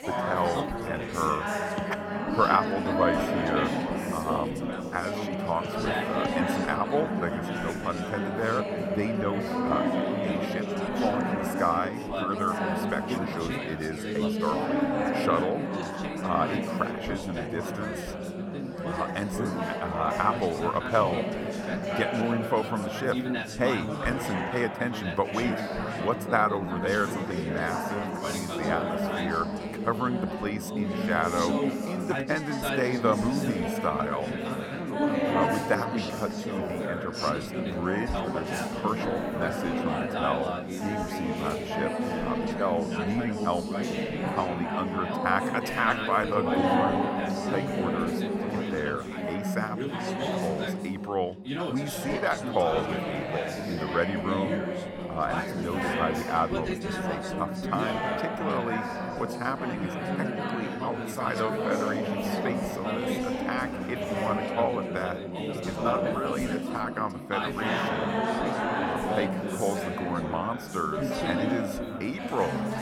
Battelle and her, her Apple device here. Um, as she talks with uh, Ensign Apple, I guess no pun intended there, they note uh, a, a ship. Falling from the sky. Further inspection shows that it is a Starfleet shuttle. Uh, it crashes in the distance. Uh, Ensign uh, Apple or Appel get more info from the ship. Hey, Ensign, pay attention, but wait, what's that over there? It's something massive coming into the atmosphere, covering the place in shadow, Independence Day, the movie style. Uh, with that, we cut to the Enterprise Bridge where there's a partial message from Battelle. Being received by the ship. Uh, Battelle needing help. The colony under attack. Attack by the Gorn. Pike orders to get there ASAP and calls April. We see that call with April in the ready room. Uh, and it's noted by the Admiral that this is a tough time, particularly what's happening is technically outside of Federation space. So, this attack, if you want to call it that, is not really an attack on the Federation. Uh, Pike calls the Gorn monsters, and it is April